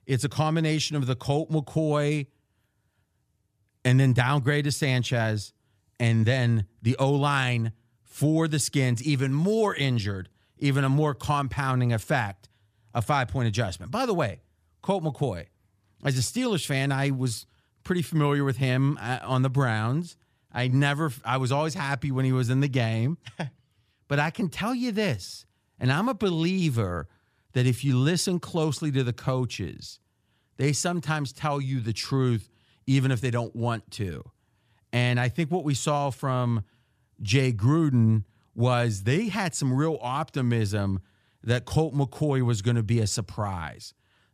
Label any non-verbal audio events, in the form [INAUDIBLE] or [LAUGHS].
It's a combination of the Colt McCoy. And then downgrade to Sanchez, and then the O- line for the skins, even more injured, even a more compounding effect, a five-point adjustment. By the way, Colt McCoy. as a Steelers fan, I was pretty familiar with him on the Browns. I never I was always happy when he was in the game. [LAUGHS] but I can tell you this: and I'm a believer that if you listen closely to the coaches, they sometimes tell you the truth even if they don't want to and i think what we saw from jay gruden was they had some real optimism that colt mccoy was going to be a surprise